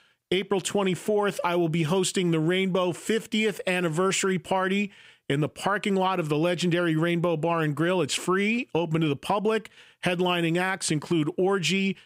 April 24th, I will be hosting the Rainbow 50th Anniversary Party in the parking lot of the legendary Rainbow Bar and Grill. It's free, open to the public. Headlining acts include Orgy,